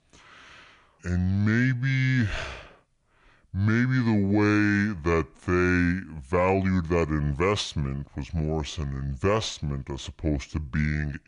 and maybe, maybe the way that they valued that investment was more as an investment as opposed to being